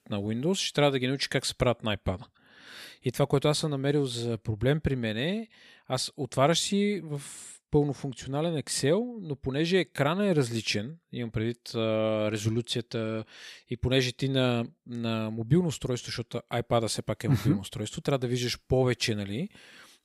на Windows, ще трябва да ги научиш как се правят на iPad. И това, което аз съм намерил за проблем при мен е, аз отваряш си в пълнофункционален Excel, но понеже екранът е различен, имам предвид резолюцията, и понеже ти на, на мобилно устройство, защото iPad-а все пак е мобилно mm-hmm. устройство, трябва да виждаш повече, нали,